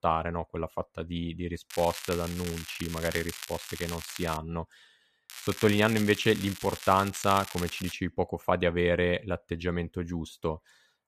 no? quella fatta di, di risposte ad annunci, magari risposte che non si hanno. Sottolineando invece l'importanza, come ci dicevi poco fa, di avere l'atteggiamento giusto.